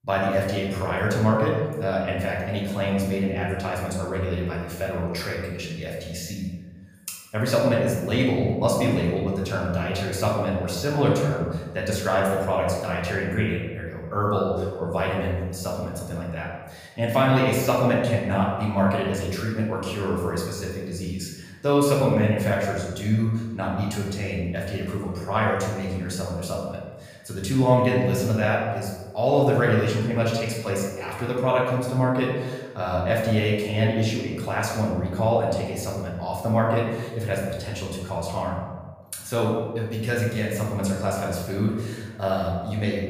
by the FDA prior to market. Uh, in fact, any claims made in advertisements are regulated by the Federal Trade Commission, the FTC. Every supplement is labeled, must be labeled with the term dietary supplement or similar term that describes the product's dietary ingredient ergo, herbal or vitamin supplement, something like that. And finally, a supplement cannot be marketed as a treatment or cure for a specific disease. Though supplement manufacturers do not need to obtain FDA approval prior to making or selling their supplement. So the too long didn't listen to that is. All of the regulation pretty much takes place after the product comes to market. Uh, FDA can issue a class one recall and take a supplement off the market if it has the potential to cause harm. So, because again, supplements are classified as food, uh, you may uh,